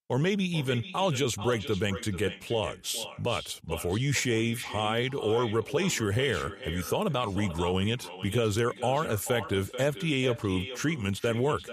Or maybe even, I'll just break the bank to get plugs. But before you shave, hide, or replace your hair, have you thought about regrowing it? Because there are effective FDA approved treatments that work.